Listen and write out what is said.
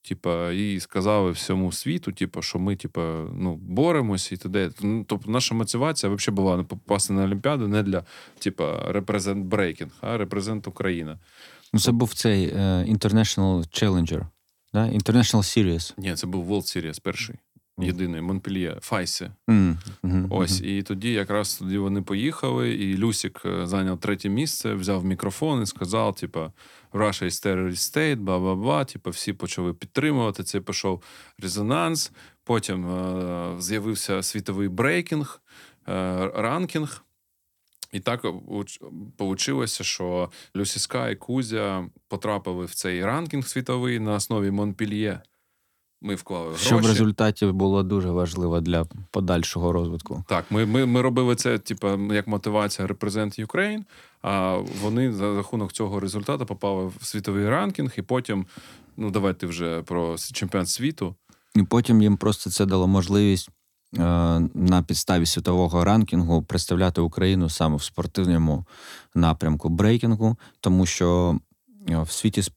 Типа і сказали всьому світу, тіпа, що ми тіпа, ну, боремось і т.д. Ну, тобто, наша мотивація взагалі була не попасти на Олімпіаду не для репрезент-брейкінг, а репрезент Ну, Це був цей international Challenger, да? International Series. Ні, це був World Series перший. Єдиний Монпельє. Файсі. Mm. Mm-hmm. Ось. Mm-hmm. І тоді якраз тоді вони поїхали. І Люсік зайняв третє місце, взяв мікрофон і сказав: типа, Russia is terrorist state, ба. ба ба Тіпа всі почали підтримувати. Це пішов резонанс. Потім з'явився світовий брейкінг ранкінг. І так вийшло, що Люсіска і Кузя потрапили в цей ранкінг світовий на основі Монпельє. Ми вклали щоб в гроші. щоб результатів було дуже важливо для подальшого розвитку. Так, ми, ми, ми робили це, типу, як мотивація репрезент Юкреїн. А вони за рахунок цього результату попали в світовий ранкінг, і потім ну давайте вже про чемпіон світу. І потім їм просто це дало можливість е, на підставі світового ранкінгу представляти Україну саме в спортивному напрямку брейкінгу, тому що в світі